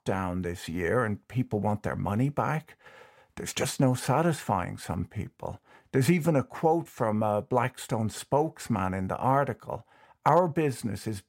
down this year, and people want their money back. There's just no satisfying some people. There's even a quote from a Blackstone spokesman in the article. Our business is